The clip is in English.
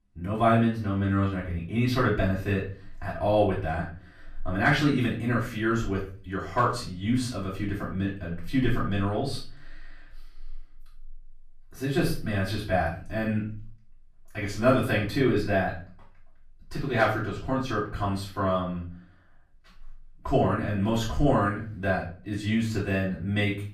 No vitamins, no minerals, you're not getting any sort of benefit at all with that um and actually even interferes with your heart's use of a few different mi- a few different minerals. So it's just man, it's just bad. And I guess another thing too is that typically high fructose corn syrup comes from corn and most corn that is used to then make